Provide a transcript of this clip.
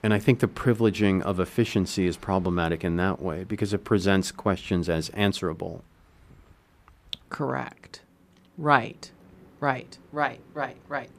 And I think the privileging of efficiency is problematic in that way because it presents questions as answerable. Correct. Right, right, right, right, right.